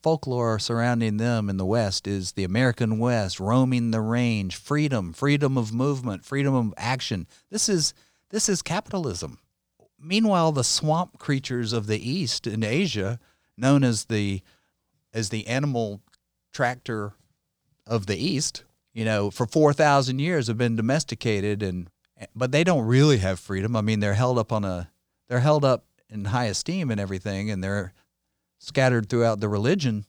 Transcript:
surrounding them in the west is the american west roaming the range freedom freedom of movement freedom of action this is this is capitalism meanwhile the swamp creatures of the east in asia known as the as the animal tractor of the east you know for 4000 years have been domesticated and but they don't really have freedom i mean they're held up on a they're held up in high esteem and everything and they're scattered throughout the religion